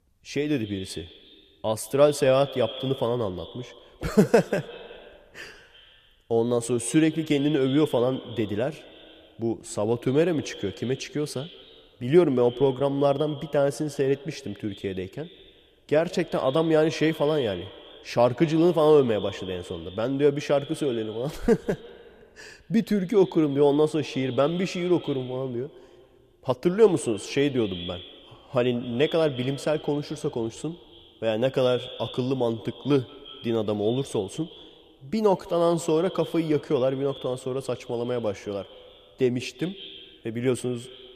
Şey dedi birisi astral seyahat yaptığını falan anlatmış. Ondan sonra sürekli kendini övüyor falan dediler. Bu Sabah Tümer'e mi çıkıyor? Kime çıkıyorsa? Biliyorum ben o programlardan bir tanesini seyretmiştim Türkiye'deyken. Gerçekten adam yani şey falan yani. Şarkıcılığını falan övmeye başladı en sonunda. Ben diyor bir şarkı söylerim falan. bir türkü okurum diyor. Ondan sonra şiir. Ben bir şiir okurum falan diyor. Hatırlıyor musunuz? Şey diyordum ben. Hani ne kadar bilimsel konuşursa konuşsun. Veya ne kadar akıllı mantıklı din adamı olursa olsun... Bir noktadan sonra kafayı yakıyorlar. Bir noktadan sonra saçmalamaya başlıyorlar. Demiştim. Ve biliyorsunuz